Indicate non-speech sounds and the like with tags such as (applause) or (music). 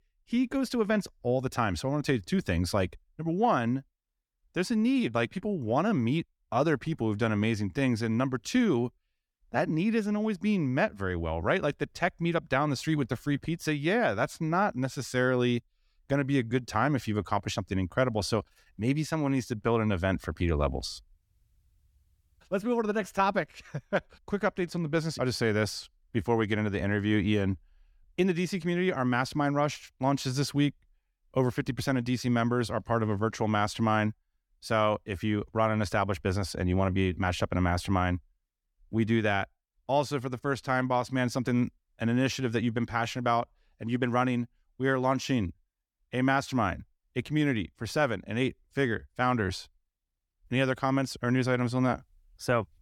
he goes to events all the time. So, I want to tell you two things like, number one, there's a need, like, people want to meet other people who've done amazing things. And number two, that need isn't always being met very well, right? Like the tech meetup down the street with the free pizza, yeah, that's not necessarily going to be a good time if you've accomplished something incredible. So maybe someone needs to build an event for Peter Levels. Let's move over to the next topic. (laughs) Quick updates on the business. I'll just say this before we get into the interview, Ian. In the DC community, our mastermind rush launches this week. Over 50% of DC members are part of a virtual mastermind. So if you run an established business and you want to be matched up in a mastermind, we do that. Also, for the first time, Boss Man, something, an initiative that you've been passionate about and you've been running, we are launching a mastermind, a community for seven and eight figure founders. Any other comments or news items on that? So,